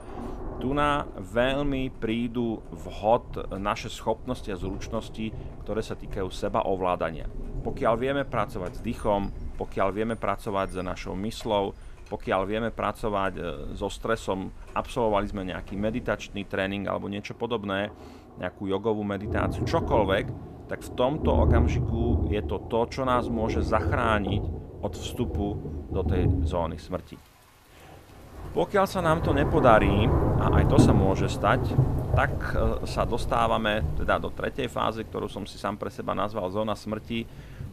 Tu na veľmi prídu vhod naše schopnosti a zručnosti, ktoré sa týkajú seba ovládania. Pokiaľ vieme pracovať s dychom, pokiaľ vieme pracovať s našou myslou, pokiaľ vieme pracovať so stresom, absolvovali sme nejaký meditačný tréning alebo niečo podobné, nejakú jogovú meditáciu, čokoľvek, tak v tomto okamžiku je to to, čo nás môže zachrániť od vstupu do tej zóny smrti. Pokiaľ sa nám to nepodarí, a aj to sa môže stať, tak sa dostávame teda do tretej fázy, ktorú som si sám pre seba nazval zóna smrti,